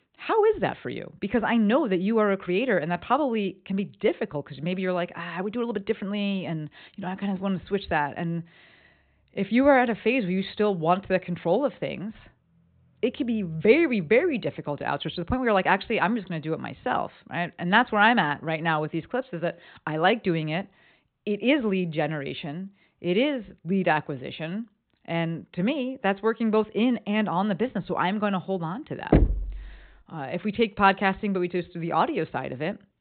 how is that for you because i know that you are a creator and that probably can be difficult because maybe you're like ah, i would do it a little bit differently and you know i kind of want to switch that and if you are at a phase where you still want the control of things it can be very, very difficult to outsource to the point where you're like, actually, I'm just going to do it myself, right? And that's where I'm at right now with these clips is that I like doing it. It is lead generation. It is lead acquisition. And to me, that's working both in and on the business. So I'm going to hold on to that. Uh, if we take podcasting, but we just do the audio side of it,